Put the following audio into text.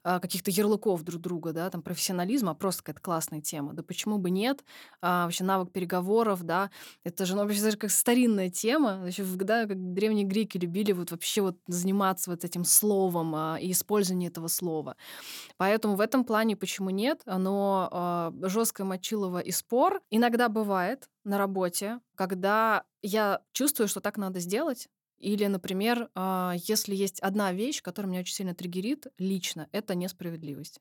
каких-то ярлыков друг друга, да, там, профессионализма, а просто какая-то классная тема. Да почему бы нет? вообще, навык переговоров, да, это же, ну, вообще, даже как старинная тема. Значит, да, древние греки любили вот вообще вот заниматься вот этим словом и использование этого слова. Поэтому в этом плане почему нет? Но жесткое мочилово и спор иногда бывает на работе, когда я чувствую, что так надо сделать. Или, например, если есть одна вещь, которая меня очень сильно триггерит лично это